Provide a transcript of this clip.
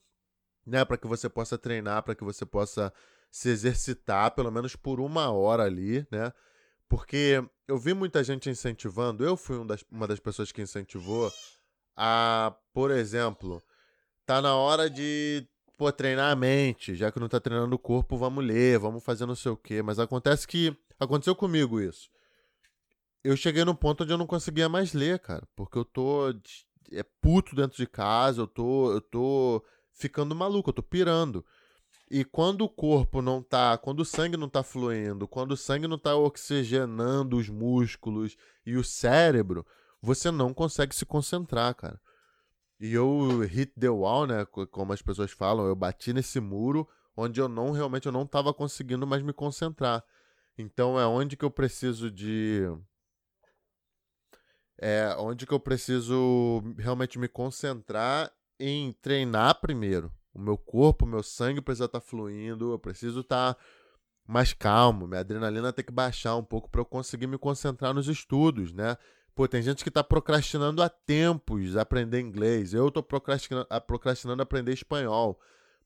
né? para que você possa treinar, para que você possa. Se exercitar pelo menos por uma hora ali, né? Porque eu vi muita gente incentivando, eu fui uma das, uma das pessoas que incentivou a, por exemplo, tá na hora de pô, treinar a mente, já que não tá treinando o corpo, vamos ler, vamos fazer não sei o quê. Mas acontece que aconteceu comigo isso. Eu cheguei no ponto onde eu não conseguia mais ler, cara. Porque eu tô é puto dentro de casa, eu tô, eu tô ficando maluco, eu tô pirando. E quando o corpo não tá, quando o sangue não tá fluindo, quando o sangue não tá oxigenando os músculos e o cérebro, você não consegue se concentrar, cara. E eu hit the wall, né? Como as pessoas falam, eu bati nesse muro onde eu não realmente eu não tava conseguindo mais me concentrar. Então é onde que eu preciso de. É onde que eu preciso realmente me concentrar em treinar primeiro. O meu corpo, o meu sangue precisa estar fluindo, eu preciso estar mais calmo, minha adrenalina tem que baixar um pouco para eu conseguir me concentrar nos estudos, né? Pô, tem gente que está procrastinando há tempos aprender inglês. Eu estou procrastinando, procrastinando aprender espanhol.